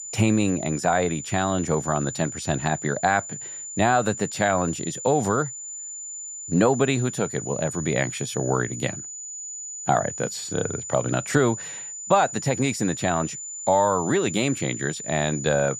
taming anxiety challenge over on the 10% happier app. Now that the challenge is over, nobody who took it will ever be anxious or worried again. All right, that's uh, that's probably not true, but the techniques in the challenge are really game changers and uh,